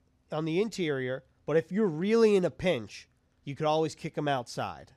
on the interior, but if you're really in a pinch, you could always kick them outside.